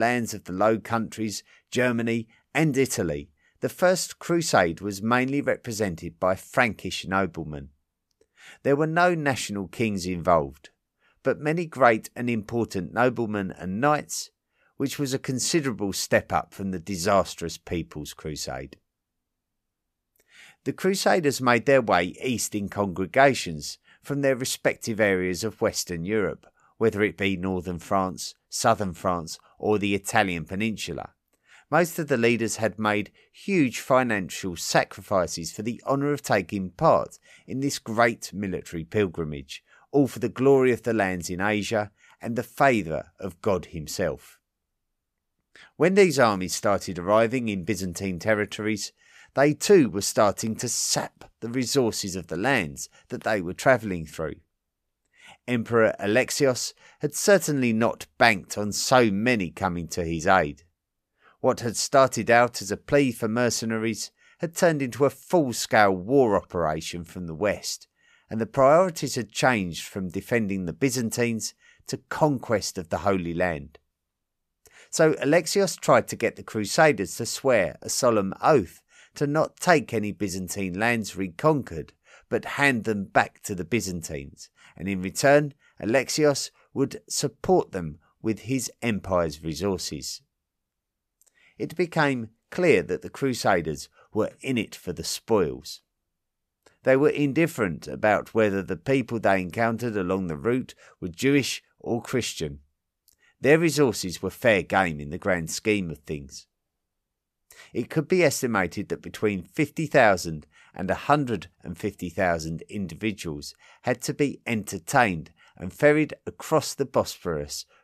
of the Low Countries, Germany, and Italy, the First Crusade was mainly represented by Frankish noblemen. There were no national kings involved, but many great and important noblemen and knights, which was a considerable step up from the disastrous People's Crusade. The Crusaders made their way east in congregations from their respective areas of Western Europe, whether it be Northern France, Southern France, or the Italian Peninsula. Most of the leaders had made huge financial sacrifices for the honour of taking part in this great military pilgrimage, all for the glory of the lands in Asia and the favour of God Himself. When these armies started arriving in Byzantine territories, they too were starting to sap the resources of the lands that they were travelling through. Emperor Alexios had certainly not banked on so many coming to his aid. What had started out as a plea for mercenaries had turned into a full scale war operation from the West, and the priorities had changed from defending the Byzantines to conquest of the Holy Land. So Alexios tried to get the Crusaders to swear a solemn oath to not take any byzantine lands reconquered but hand them back to the byzantines and in return alexios would support them with his empire's resources it became clear that the crusaders were in it for the spoils they were indifferent about whether the people they encountered along the route were jewish or christian their resources were fair game in the grand scheme of things it could be estimated that between fifty thousand and a hundred and fifty thousand individuals had to be entertained and ferried across the Bosporus